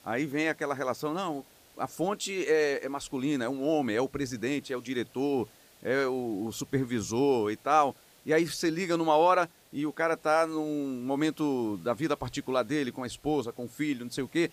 Aí vem aquela relação, não, a fonte é, é masculina, é um homem, é o presidente, é o diretor, é o, o supervisor e tal, e aí você liga numa hora... E o cara está num momento da vida particular dele, com a esposa, com o filho, não sei o quê.